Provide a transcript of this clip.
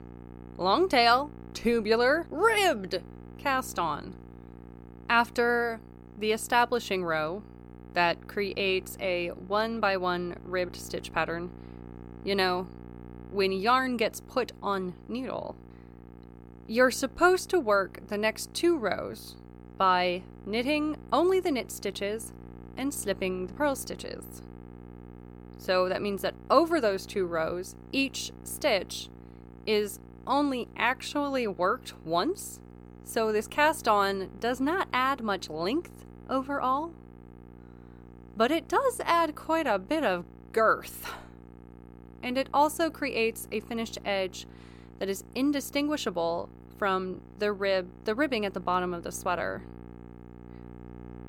long tail, tubular, ribbed cast on. After the establishing row that creates a one by one ribbed stitch pattern, you know, when yarn gets put on needle, you're supposed to work the next two rows by knitting only the knit stitches and slipping the purl stitches. So that means that over those two rows, each stitch is only actually worked once. So this cast on does not add much length overall, but it does add quite a bit of girth. And it also creates a finished edge. That is indistinguishable from the rib, the ribbing at the bottom of the sweater.